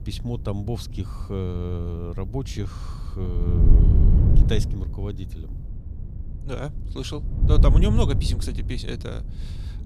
"Письмо тамбовских рабочих китайским руководителям». Да, слышал. Да, там у него много писем, кстати, песен. Это